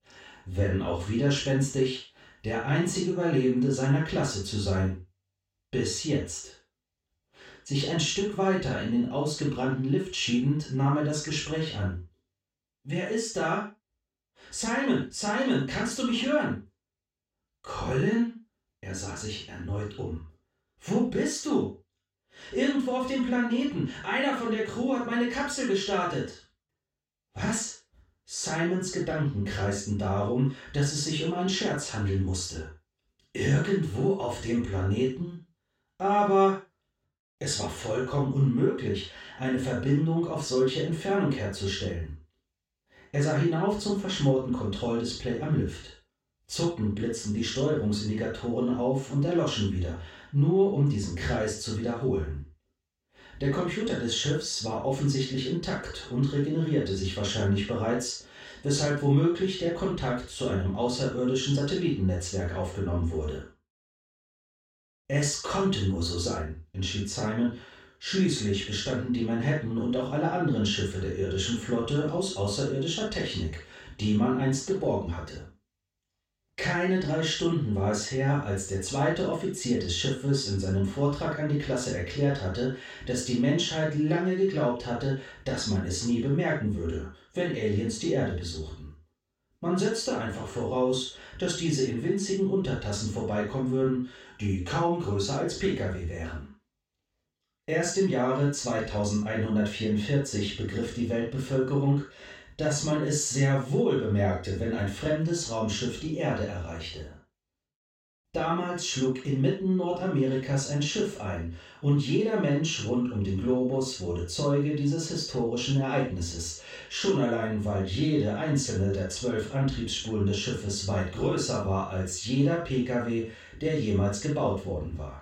wenn auch widerspenstig, der einzige Überlebende seiner Klasse zu sein. Bis jetzt sich ein Stück weiter in den ausgebrannten Lift schiebend, nahm er das Gespräch an. Wer ist da? Simon, Simon, kannst du mich hören? Colin? Er sah sich erneut um. Wo bist du? Irgendwo auf dem Planeten. Einer von der Crew hat meine Kapsel gestartet. Was? Simons Gedanken kreisten darum, dass es sich um einen Scherz handeln musste. Irgendwo auf dem Planeten? Aber es war vollkommen unmöglich, eine Verbindung auf solche Entfernung herzustellen. Er sah hinauf zum verschmorten Kontrolldisplay am Lift. Zuckend blitzten die Steuerungsindikatoren auf und erloschen wieder, nur um diesen Kreis zu wiederholen. Der Computer des Schiffs war offensichtlich intakt und regenerierte sich wahrscheinlich bereits, weshalb womöglich der Kontakt zu einem außerirdischen Satellitennetzwerk aufgenommen wurde. Es konnte nur so sein, entschied Simon, schließlich bestanden die Manhattan und auch alle anderen Schiffe der irdischen Flotte aus außerirdischer Technik, die man einst geborgen hatte. Keine drei Stunden war es her, als der zweite Offizier des Schiffes in seinem Vortrag an die Klasse erklärt hatte, dass die Menschheit lange geglaubt hatte, dass man es nie bemerken würde, wenn Aliens die Erde besuchten. Man setzte einfach voraus, dass diese in winzigen Untertassen vorbeikommen würden, die kaum größer als Pkw wären. Erst im Jahre 2144 begriff die Weltbevölkerung, dass man es sehr wohl bemerkte, wenn ein fremdes Raumschiff die Erde erreichte. Damals schlug inmitten Nordamerikas ein Schiff ein, und jeder Mensch rund um den Globus wurde Zeuge dieses historischen Ereignisses, schon allein weil jede einzelne der zwölf Antriebsspulen des Schiffes weit größer war als jeder Pkw, der jemals gebaut worden war.